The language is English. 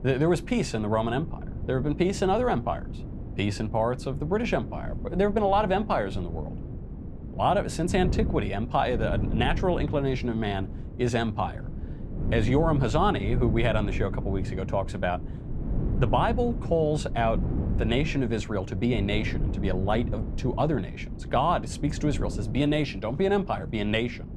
There was peace in the Roman Empire. There have been peace in other empires. Peace in parts of the British Empire. There have been a lot of empires in the world. A lot of since antiquity empire the natural inclination of man is empire. As Yoram Hazani, who we had on the show a couple weeks ago, talks about, the Bible calls out the nation of Israel to be a nation and to be a light of, to other nations. God speaks to Israel says be a nation, don't be an empire, be a nation.